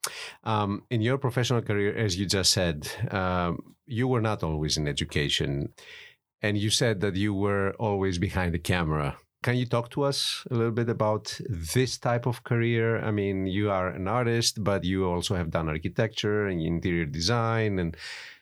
in your professional career, as you just said, uh, you were not always in education. And you said that you were always behind the camera can you talk to us a little bit about this type of career i mean you are an artist but you also have done architecture and interior design and